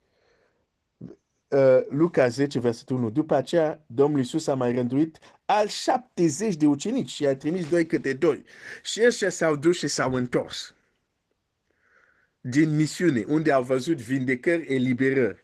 Uh, Luca 10, versetul 1. După aceea, Domnul Iisus a mai rânduit al 70 de ucenici și a trimis doi câte doi. Și ei s-au dus și s-au întors din misiune, unde au văzut vindecări și liberări.